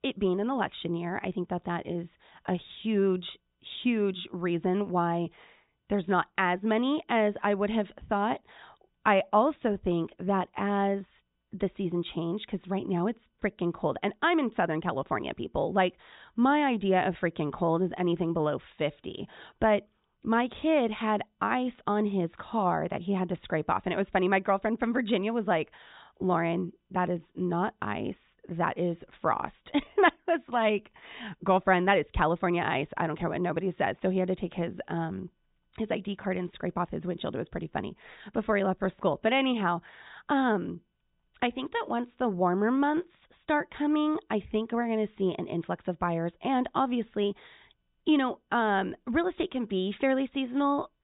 it being an election year. I think that that is a huge, huge reason why there's not as many as I would have thought. I also think that as the season changed cuz right now it's freaking cold and i'm in southern california people like my idea of freaking cold is anything below 50 but my kid had ice on his car that he had to scrape off and it was funny my girlfriend from virginia was like lauren that is not ice that is frost and i was like girlfriend that is california ice i don't care what nobody says so he had to take his um his id card and scrape off his windshield it was pretty funny before he left for school but anyhow um I think that once the warmer months start coming, I think we're gonna see an influx of buyers. And obviously, you know, um, real estate can be fairly seasonal.